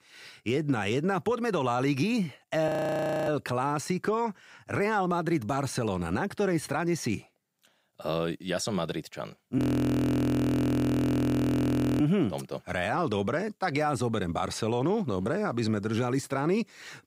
jedna jedna. Poďme do La Ligy, El Clásico, Real Madrid, Barcelona. Na ktorej strane si? Uh, ja som Madridčan Reál uh-huh. tomto. Real, dobre, tak ja zoberiem Barcelonu, dobre, aby sme držali strany.